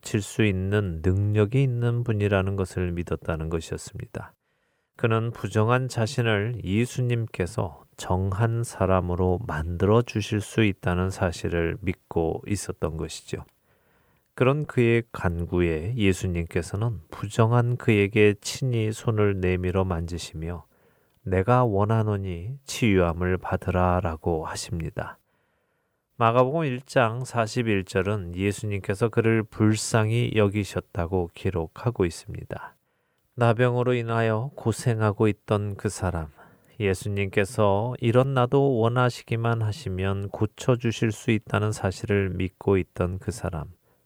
수 있는 능력이 있는 분이라는 것을 믿었다는 것이었습니다. 그는 부정한 자신을 예수님께서 정한 사람으로 만들어 주실 수 있다는 사실을 믿고 있었던 것이죠. 그런 그의 간구에 예수님께서는 부정한 그에게 친히 손을 내밀어 만지시며 내가 원하노니 치유함을 받으라라고 하십니다. 마가복음 1장 41절은 예수님께서 그를 불쌍히 여기셨다고 기록하고 있습니다. 나병으로 인하여 고생하고 있던 그 사람, 예수님께서 이런 나도 원하시기만 하시면 고쳐 주실 수 있다는 사실을 믿고 있던 그 사람.